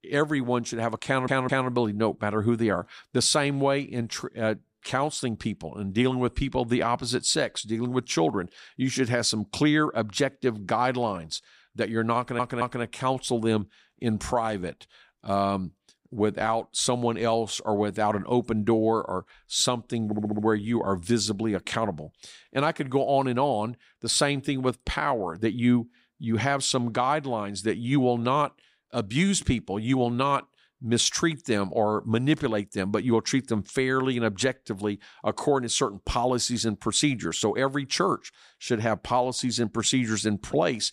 everyone should have accountability, no, no matter who they are. The same way in, tr- uh, counseling people and dealing with people of the opposite sex dealing with children you should have some clear objective guidelines that you're not going to counsel them in private um, without someone else or without an open door or something where you are visibly accountable and i could go on and on the same thing with power that you you have some guidelines that you will not abuse people you will not mistreat them or manipulate them but you will treat them fairly and objectively according to certain policies and procedures so every church should have policies and procedures in place